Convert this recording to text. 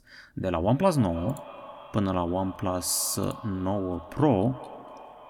De la OnePlus 9 până la OnePlus 9 Pro